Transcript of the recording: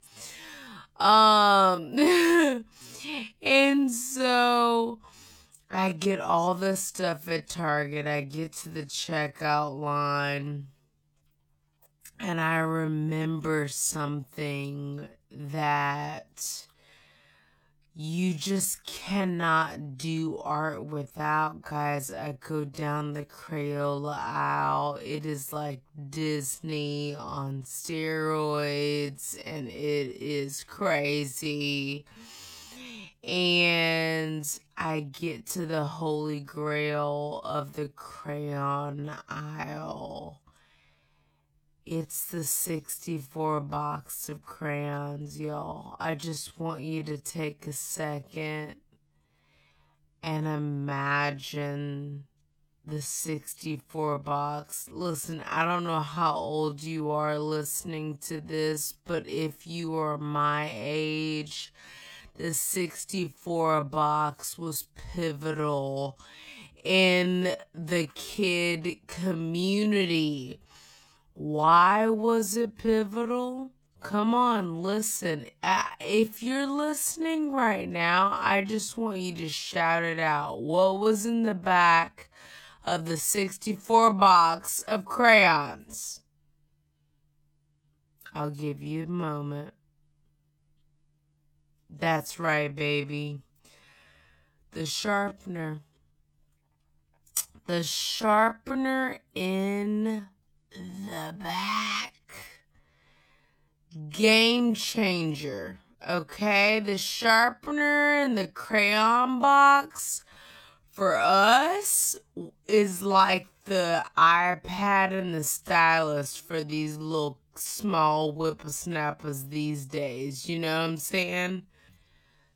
Um and so I get all this stuff at Target. I get to the checkout line and I remember something that you just cannot do art without guys. I go down the Crayola aisle, it is like Disney on steroids, and it is crazy. And I get to the holy grail of the crayon aisle it's the 64 box of crayons, y'all. I just want you to take a second and imagine the 64 box. Listen, I don't know how old you are listening to this, but if you are my age, the 64 box was pivotal in the kid community. Why was it pivotal? Come on, listen. If you're listening right now, I just want you to shout it out. What was in the back of the 64 box of crayons? I'll give you a moment. That's right, baby. The sharpener. The sharpener in the back. Game changer, okay? The sharpener in the crayon box for us is like the iPad and the stylus for these little small whippersnappers these days. You know what I'm saying?